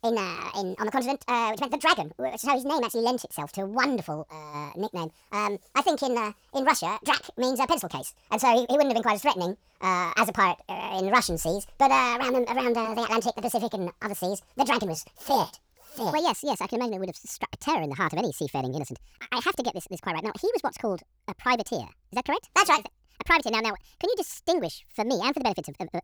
in, uh, in on the continent, uh, which meant the dragon. Which, so his name actually lent itself to a wonderful uh, nickname. Um, I think in uh, in Russia, Drak means a pencil case, and so he, he wouldn't have been quite as threatening uh, as a pirate uh, in Russian seas. But uh, around them, around uh, the Atlantic, the Pacific, and other seas, the dragon was feared. There. Well, yes, yes, I can imagine it would have struck terror in the heart of any seafaring innocent. I, I have to get this this quite right now. He was what's called a privateer. Is that correct? That's right, that a privateer. Now, now, can you distinguish for me and for the benefits of, of